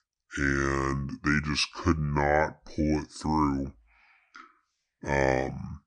And they just could not pull it through. Um,